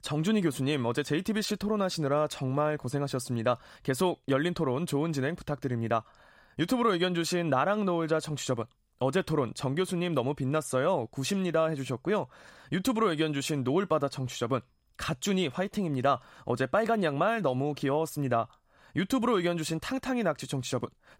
정준희 교수님 어제 JTBC 토론하시느라 정말 고생하셨습니다. 계속 열린 토론 좋은 진행 부탁드립니다. 유튜브로 의견 주신 나랑 노을자 청취자분, 어제 토론 정교수님 너무 빛났어요. 구십니다 해 주셨고요. 유튜브로 의견 주신 노을바다 청취자분, 가준이 화이팅입니다. 어제 빨간 양말 너무 귀여웠습니다. 유튜브로 의견 주신 탕탕이 낙지 청취자분